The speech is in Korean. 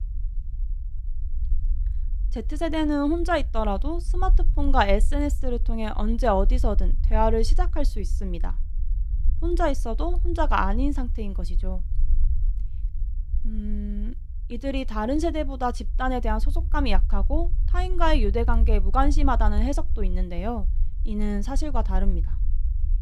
Z 세대는 혼자 있더라도 스마트폰과 SNS를 통해 언제 어디서든 대화를 시작할 수 있습니다. 혼자 있어도 혼자가 아닌 상태인 것이죠. 음, 이들이 다른 세대보다 집단에 대한 소속감이 약하고 타인과의 유대 관계에 무관심하다는 해석도 있는데요, 이는 사실과 다릅니다.